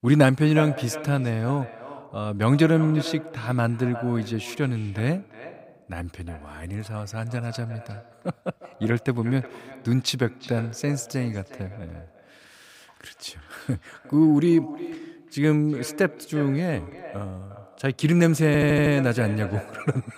우리 남편이랑 비슷하네요. 어, 명절 음식 다 만들고 이제 쉬려는데 남편이 와인을 사와서 한잔하자합니다 이럴 때 보면 눈치 백단 센스쟁이 같아요. 네. 그렇죠. 그 우리. 지금 스텝 중에, 어, 자기 기름 냄새 나지 않냐고, 스텝